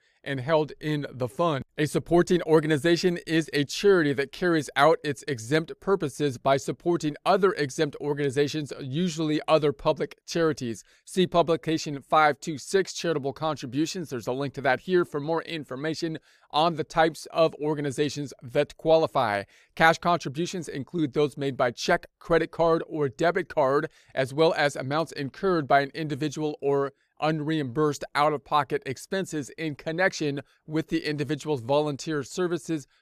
and held in the fund. A supporting organization is a charity that carries out its exempt purposes by supporting other exempt organizations, usually other public charities. See publication 526 Charitable Contributions. There's a link to that here for more information on the types of organizations that qualify. Cash contributions include those made by check, credit card, or debit card, as well as amounts incurred by an individual or Unreimbursed out of pocket expenses in connection with the individual's volunteer services